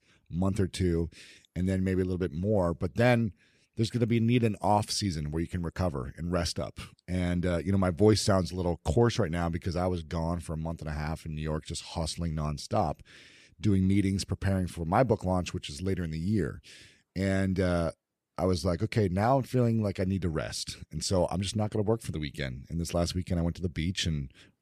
month or two and then maybe a little bit more, but then there's going to be need an off season where you can recover and rest up. And uh, you know, my voice sounds a little coarse right now because I was gone for a month and a half in New York, just hustling nonstop, doing meetings, preparing for my book launch, which is later in the year. And uh, I was like, okay, now I'm feeling like I need to rest. And so I'm just not going to work for the weekend. And this last weekend, I went to the beach and